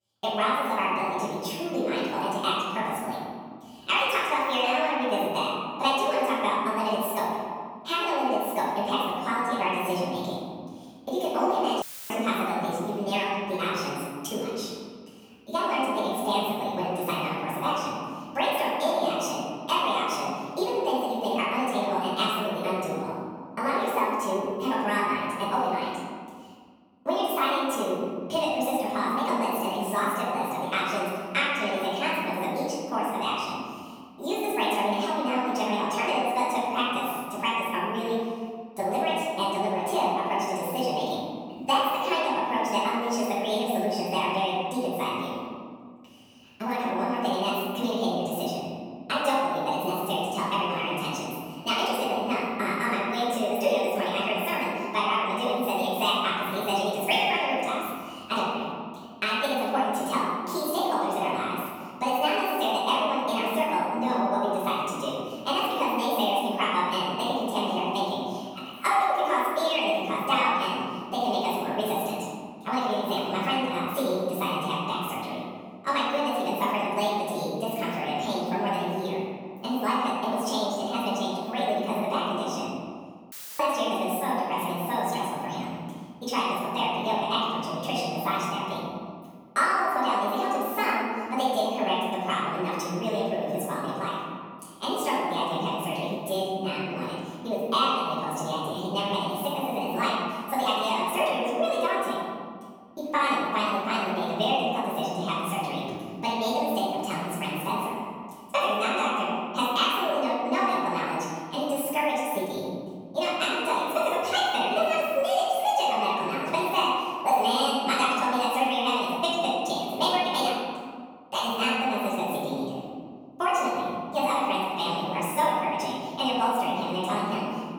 It robs us of our ability to be truly mindful and to act purposefully. I already talked about fear and I don't want to revisit that, but I do want to talk about a limited scope. Having a limited scope impacts the quality of our decision making. If you can only imagine two possibilities, you've narrowed the options too much. You got to learn to think expansively when deciding on a course of action. Brainstorm any action, every option. Even the things that you think are unattainable and absolutely undoable, allow yourself to have a broad mind, an open mind. When you're deciding to pivot, persist, or pause, make a list, an exhaustive list of the options, opportunities, and consequences of each course of action. Use this brainstorming to help you not only generate alternatives, but to practice, to practice a really Deliberate and deliberative approach to decision making. That's the kind of approach that unleashes the creative solutions that are buried deep inside of you. I want to cover one more thing, and that's communicating your decision. I don't believe that it's necessary to tell everyone our intentions. Now, interestingly enough, uh, on my way to the studio this morning, I heard a sermon by Robert Madu, and he said the exact opposite. He says, You need to scream it from the rooftops. I don't agree. I think it's important to tell key stakeholders in our lives. But it's not necessary that everyone in our circle know what we've decided to do. And that's because naysayers can crop up and they can contaminate our thinking. Other people can cause fear and they can cause doubt and they can make us more resistant. I wanna give you an example. My friend uh, CD decided to have back surgery. Oh my goodness, he'd been suffering with leg fatigue, discomfort, and pain for more than a year. And his life had, it was changed and has been changed greatly because of the back condition. last year has been so depressing and so stressful for him. He tried physical therapy, yoga, acupuncture, nutrition, massage therapy. All those modalities, they helped him some, but they didn't correct the problem enough to really improve his quality of life. And he struggled with the idea of having surgery. He did not want it. He was adamantly opposed to the idea. He'd never had any sicknesses in his life. So the idea of surgery was really daunting. He finally, finally, finally made the very difficult decision to have the surgery, but he made the mistake of telling his friend Spencer. Spencer is not a doctor, has absolutely no, no medical knowledge, and he discouraged CD. You know, I have to tell you, Spencer's a pipe fitter. He doesn't have a smidge, smidgen of medical knowledge, but he said, Listen, man, my doctor told me that surgery you're having is a 50 chance. It may work, it may not. That is not the message that CD needed. Fortunately, he has other friends and family who are so encouraging and they're bolstering him and they're telling him,